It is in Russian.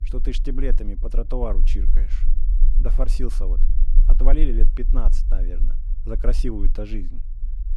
что ты штиблетами по тротуару чиркаешь. Да форсился вот. Отвалили лет пятнадцать, наверное, за красивую-то жизнь.